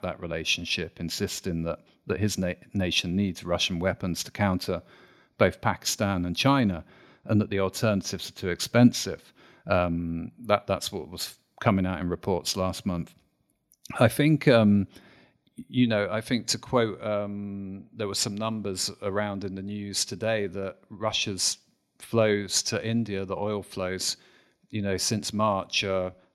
that relationship insisting that that his na- nation needs russian weapons to counter both pakistan and china and that the alternatives are too expensive um, that that's what was coming out in reports last month i think um You know, I think to quote, um, there were some numbers around in the news today that Russia's flows to India, the oil flows, you know, since March are